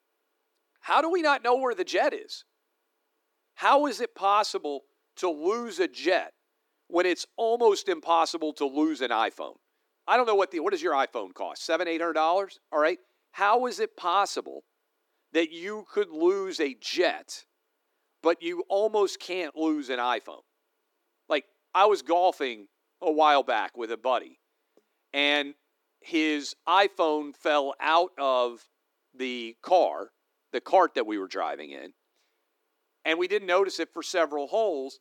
How do we not know where the jet is? How is it possible to lose a jet when it's almost impossible to lose an iPhone? I don't know what the what does your iPhone cost seven eight hundred dollars? All right. How is it possible that you could lose a jet, but you almost can't lose an iPhone? Like I was golfing a while back with a buddy, and his iPhone fell out of the car, the cart that we were driving in and we didn't notice it for several holes